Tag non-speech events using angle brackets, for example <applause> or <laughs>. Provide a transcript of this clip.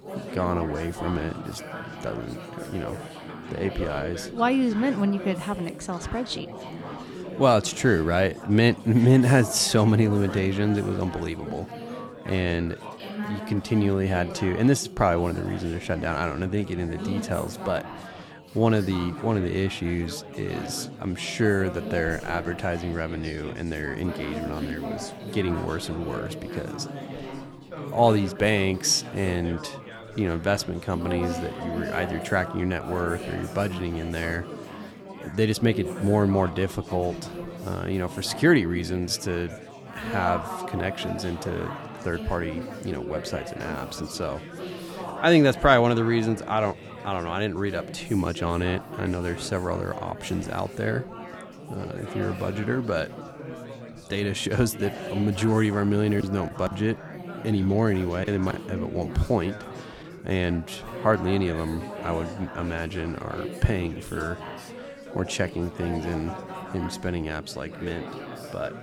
gone away from it, it just doesn't you know the apis why use mint when you could have an excel spreadsheet well it's true right mint <laughs> mint had so many limitations it was unbelievable and you continually had to and this is probably one of the reasons they're shut down i don't know they didn't get into the details but one of the one of the issues is i'm sure that their advertising revenue and their engagement on there was getting worse and worse because all these banks and you know, investment companies that you were either tracking your net worth or your budgeting in there—they just make it more and more difficult, uh, you know, for security reasons to have connections into third-party, you know, websites and apps. And so, I think that's probably one of the reasons. I don't—I don't know. I didn't read up too much on it. I know there's several other options out there uh, if you're a budgeter, but data shows that a majority of our millionaires don't budget anymore anyway. They might have at one point and hardly any of them i would imagine are paying for or checking things in in spending apps like mint but